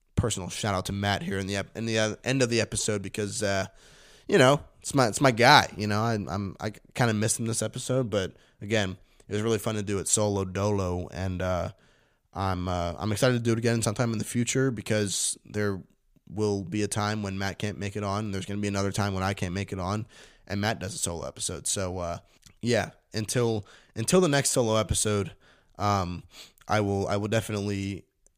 personal shout out to Matt here in the, ep- in the end of the episode because uh, you know it's my it's my guy. You know, I, I'm I kind of missed him this episode, but again, it was really fun to do it solo dolo, and uh, I'm uh, I'm excited to do it again sometime in the future because there will be a time when Matt can't make it on. And there's going to be another time when I can't make it on. And Matt does a solo episode, so uh, yeah. Until until the next solo episode, um, I will I will definitely